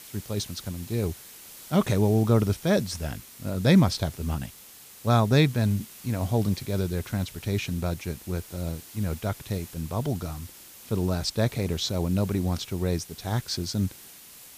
replacements coming due okay well we'll go to the feds then uh, they must have the money well they've been you know holding together their transportation budget with uh, you know duct tape and bubble gum for the last decade or so and nobody wants to raise the taxes and